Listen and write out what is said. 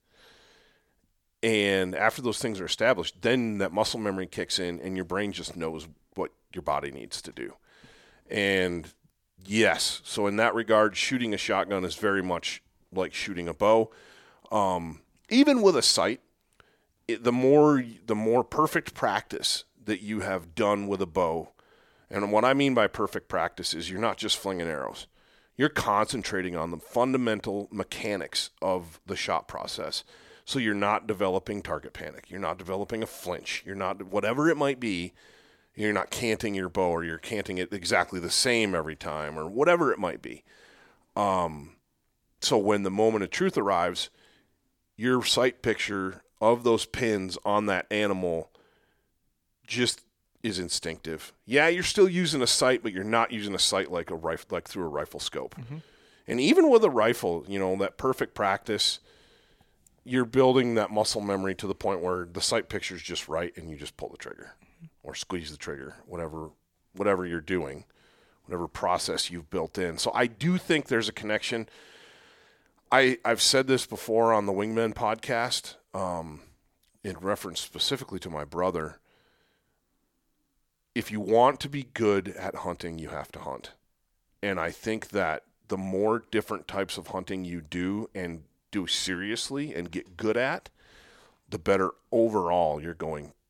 And after those things are established, then that muscle memory kicks in, and your brain just knows what your body needs to do. And yes, so in that regard, shooting a shotgun is very much like shooting a bow, um, even with a sight. It, the more the more perfect practice. That you have done with a bow. And what I mean by perfect practice is you're not just flinging arrows. You're concentrating on the fundamental mechanics of the shot process. So you're not developing target panic. You're not developing a flinch. You're not, whatever it might be, you're not canting your bow or you're canting it exactly the same every time or whatever it might be. Um, so when the moment of truth arrives, your sight picture of those pins on that animal. Just is instinctive. Yeah, you're still using a sight, but you're not using a sight like a rifle, like through a rifle scope. Mm-hmm. And even with a rifle, you know that perfect practice, you're building that muscle memory to the point where the sight picture is just right, and you just pull the trigger, mm-hmm. or squeeze the trigger, whatever, whatever you're doing, whatever process you've built in. So I do think there's a connection. I I've said this before on the Wingmen podcast, um, in reference specifically to my brother if you want to be good at hunting you have to hunt and i think that the more different types of hunting you do and do seriously and get good at the better overall you're going